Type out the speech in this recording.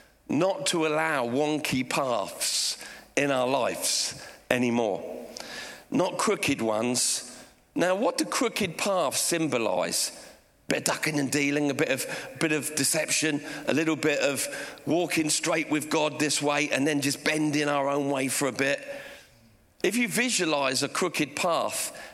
not to allow wonky paths in our lives anymore, not crooked ones. Now, what do crooked paths symbolise? A bit of ducking and dealing, a bit of bit of deception, a little bit of walking straight with God this way and then just bending our own way for a bit. If you visualise a crooked path,